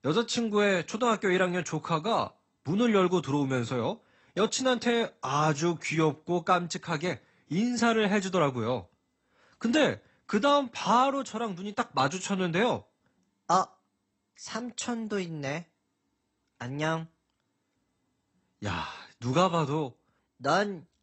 여자친구의 초등학교 1학년 조카가 문을 열고 들어오면서요 여친한테 아주 귀엽고 깜찍하게 인사를 해주더라고요. 근데 그다음 바로 저랑 눈이 딱 마주쳤는데요. 어 삼촌도 있네. 안녕. 야 누가 봐도. 넌